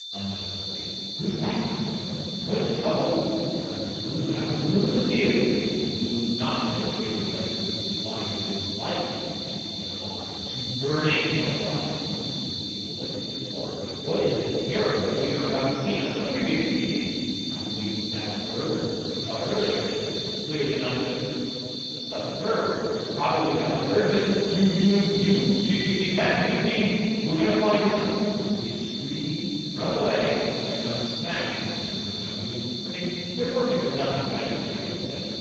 another voice. Who's that, said brother, toil and trouble? And then, out of the gloom, out of the gloom of the theater, a gloom not penetrated by the ghostly light of the ghost light, they see two yellow eyes, two burning yellow eyes. What is this evil? What is this horror? What is the terror that we are about to see? Now, some of you may be thinking. It's probably that bird we saw earlier that was clearly not just a, a stuffed bird. It's probably that bird, but you, you would, you, if you think that, you would be, we're going to find out. Because they scream, run away, and run smack into Mr. Bruno, who is, I mean, they're working for nothing, but I'd be pretty upset if